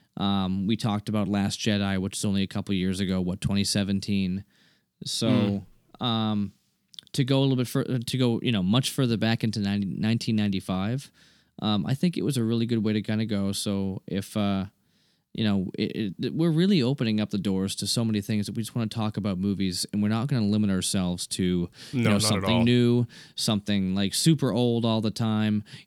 Um, we talked about Last Jedi, which is only a couple years ago. What 2017. So, mm. um, to go a little bit further to go, you know, much further back into 90, 1995. Um, I think it was a really good way to kind of go. So if uh you know, it, it, it, we're really opening up the doors to so many things that we just want to talk about movies and we're not going to limit ourselves to no, you know, something new, something like super old all the time,